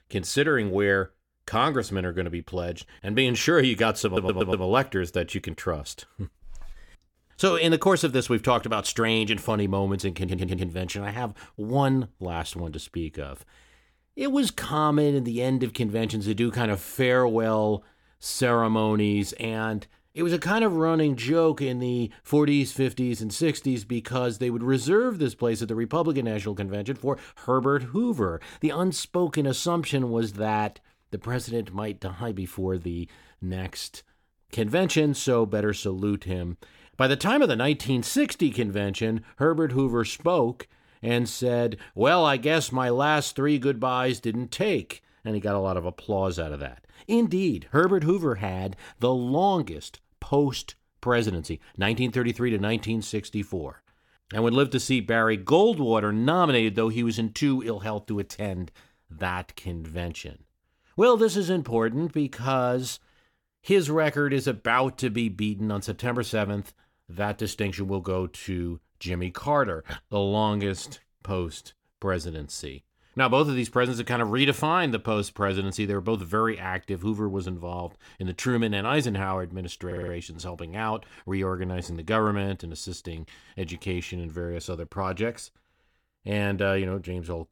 considering where congressmen are going to be pledged and being sure you got some electors that you can trust. so in the course of this we've talked about strange and funny moments in convention i have one last one to speak of it was common in the end of conventions to do kind of farewell ceremonies and it was a kind of running joke in the 40s 50s and 60s because they would reserve this place at the republican national convention for herbert hoover the unspoken assumption was that the president might die before the next Convention, so better salute him. By the time of the 1960 convention, Herbert Hoover spoke and said, Well, I guess my last three goodbyes didn't take. And he got a lot of applause out of that. Indeed, Herbert Hoover had the longest post presidency, 1933 to 1964, and would live to see Barry Goldwater nominated, though he was in too ill health to attend that convention. Well, this is important because his record is about to be beaten on September 7th. That distinction will go to Jimmy Carter, the longest post presidency. Now, both of these presidents have kind of redefined the post presidency. They were both very active. Hoover was involved in the Truman and Eisenhower administrations, helping out, reorganizing the government, and assisting education and various other projects. And, uh, you know, James L.